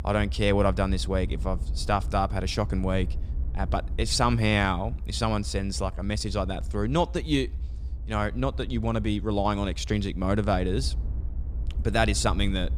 I don't care what I've done this week. If I've stuffed up, had a shocking week. But if somehow if someone sends like a message like that through, not that you, you know, not that you want to be relying on extrinsic motivators, but that is something that